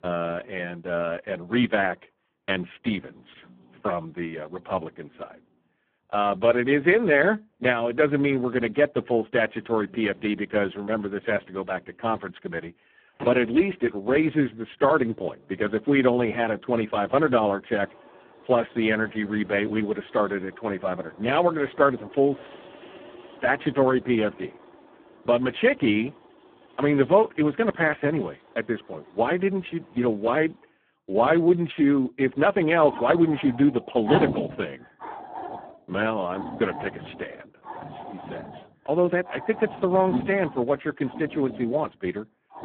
Uh, and, uh, and Revac and Stevens from the uh, Republican side. Uh, but it is in there. Now, it doesn't mean we're going to get the full statutory PFD because remember, this has to go back to conference committee, but at least it raises the starting point because if we'd only had a $2,500 check plus the energy rebate, we would have started at $2,500. Now we're going to start at the full s- statutory PFD. But Machicki. I mean, the vote—it was going to pass anyway at this point. Why didn't you? You know, why? Why wouldn't you? If nothing else, why wouldn't you do the political thing? Well, I'm going to take a stand, I guess. He says. Although that—I think that's the wrong stand for what your constituency wants, Peter.